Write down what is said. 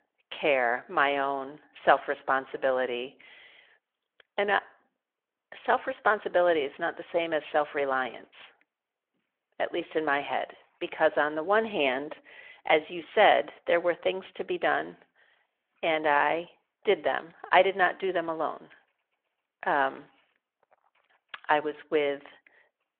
care, my own self responsibility. And uh, self responsibility is not the same as self reliance at least in my head, because on the one hand, as you said, there were things to be done and I did them. I did not do them alone. Um, I was with